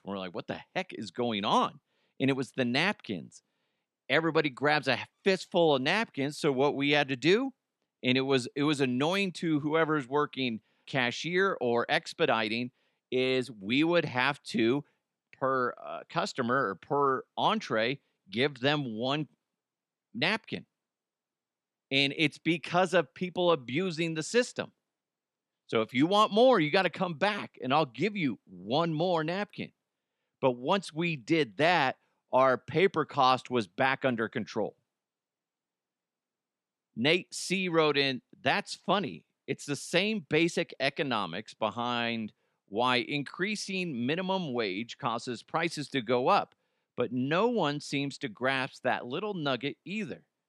We're like, what the heck is going on? And it was the napkins. Everybody grabs a fistful of napkins. So what we had to do? And it was, it was annoying to whoever's working cashier or expediting, is we would have to per uh, customer or per entree give them one napkin. And it's because of people abusing the system. So if you want more, you got to come back and I'll give you one more napkin. But once we did that, our paper cost was back under control. Nate C. wrote in, that's funny. It's the same basic economics behind why increasing minimum wage causes prices to go up, but no one seems to grasp that little nugget either.